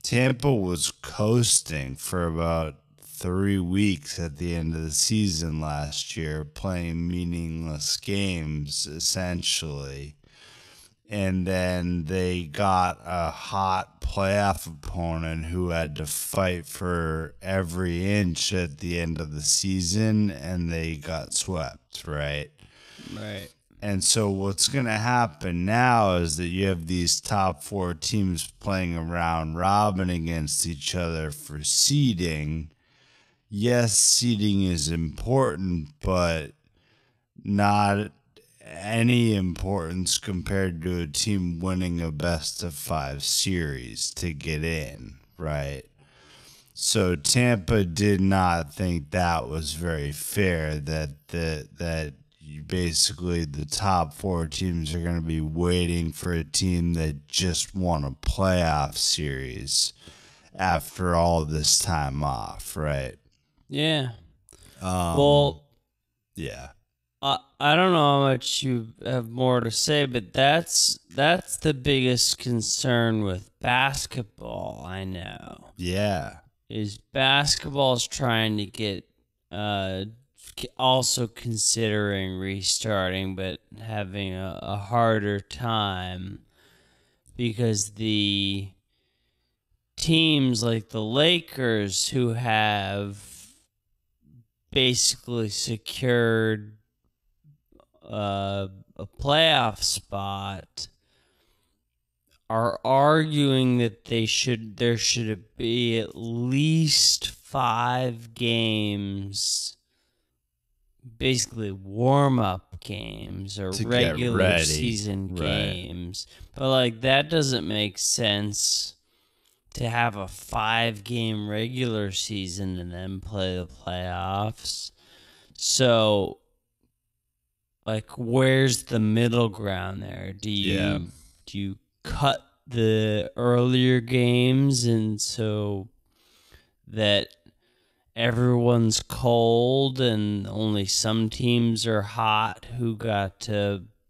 Tampa was coasting for about three weeks at the end of the season last year, playing meaningless games, essentially. And then they got a hot playoff opponent who had to fight for every inch at the end of the season and they got swept. Right. Right. And so what's going to happen now is that you have these top four teams playing around Robin against each other for seeding. Yes, seeding is important, but not any importance compared to a team winning a best of five series to get in. Right so tampa did not think that was very fair that, that, that basically the top four teams are going to be waiting for a team that just won a playoff series after all this time off right yeah um, well yeah i don't know how much you have more to say but that's that's the biggest concern with basketball i know yeah is basketball's trying to get uh, also considering restarting but having a harder time because the teams like the lakers who have basically secured uh, a playoff spot are arguing that they should there should be at least 5 games basically warm up games or regular ready, season right. games but like that doesn't make sense to have a 5 game regular season and then play the playoffs so like where's the middle ground there do you yeah. do you cut the earlier games and so that everyone's cold and only some teams are hot who got to